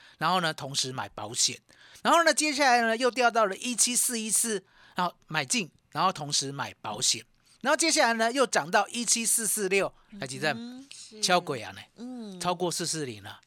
，然后呢同时买保险，然后呢接下来呢又掉到了一七四一四，然后买进，然后同时买保险，然后接下来呢又涨到一七四四六，那几站，敲鬼啊？哎，嗯，超过四四零